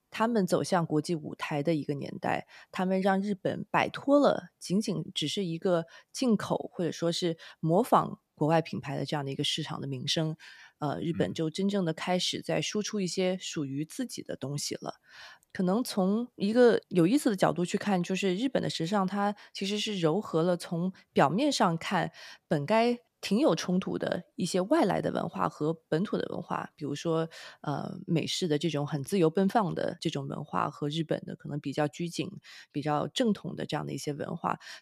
他们走向国际舞台的一个年代，他们让日本摆脱了仅仅只是一个进口或者说是模仿国外品牌的这样的一个市场的名声，呃，日本就真正的开始在输出一些属于自己的东西了。嗯、可能从一个有意思的角度去看，就是日本的时尚，它其实是糅合了从表面上看本该。挺有冲突的一些外来的文化和本土的文化，比如说，呃，美式的这种很自由奔放的这种文化和日本的可能比较拘谨、比较正统的这样的一些文化